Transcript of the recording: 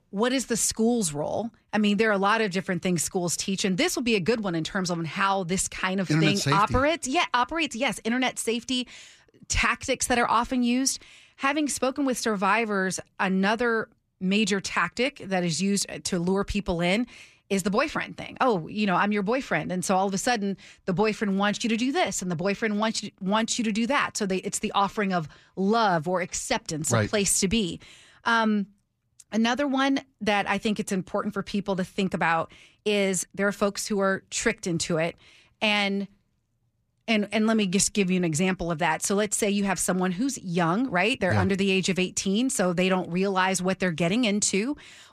what is the school's role? I mean, there are a lot of different things schools teach and this will be a good one in terms of how this kind of internet thing safety. operates. Yeah, operates. Yes, internet safety tactics that are often used. Having spoken with survivors, another major tactic that is used to lure people in is the boyfriend thing. Oh, you know, I'm your boyfriend. And so all of a sudden the boyfriend wants you to do this and the boyfriend wants you to, wants you to do that. So they it's the offering of love or acceptance, a right. place to be. Um another one that I think it's important for people to think about is there are folks who are tricked into it and and, and let me just give you an example of that. So let's say you have someone who's young, right? They're yeah. under the age of 18, so they don't realize what they're getting into.